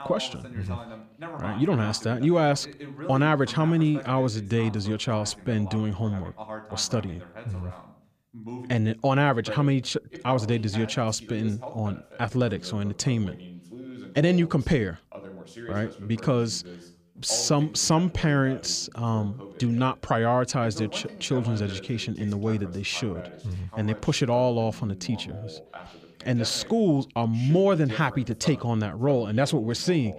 question mm-hmm. right you don't ask that you ask on average how many hours a day does your child spend doing homework or studying mm-hmm. and on average how many ch- hours a day does your child spend on athletics or entertainment and then you compare right because some some parents um, do not prioritize their ch- children's education in the way that they should, mm-hmm. and they push it all off on the teachers, and the schools are more than happy to take on that role. And that's what we're seeing.